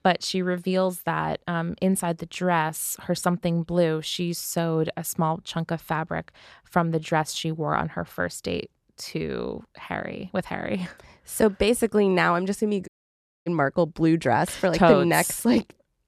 but she reveals that um, inside the dress her something blue she sewed a small chunk of fabric from the dress she wore on her first date to harry with harry so basically now i'm just gonna be googling megan markle blue dress for like Totes. the next like